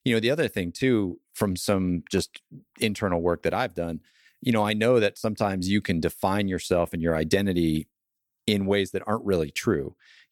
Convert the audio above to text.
you know the other thing too from some just internal work that i've done you know i know that sometimes you can define yourself and your identity in ways that aren't really true